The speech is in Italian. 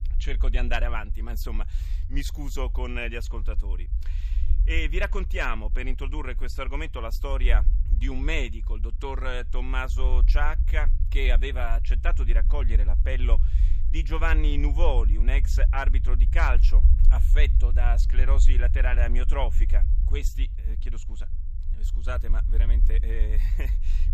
Cerco di andare avanti, ma insomma, mi scuso con gli ascoltatori. E vi raccontiamo per introdurre questo argomento la storia di un medico, il dottor Tommaso Ciacca, che aveva accettato di raccogliere l'appello di Giovanni Nuvoli, un ex arbitro di calcio affetto da sclerosi laterale amiotrofica. Questi, eh, chiedo scusa, eh, scusate, ma veramente eh,